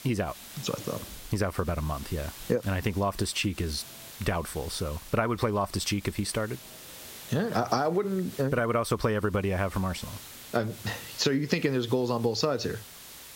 He's out. That's what I thought. He's out for about a month. Yeah. yeah. And I think Loftus Cheek is doubtful. So, but I would play Loftus Cheek if he started. Yeah, I, I wouldn't. I, but I would also play everybody I have from Arsenal. I'm, so you're thinking there's goals on both sides here.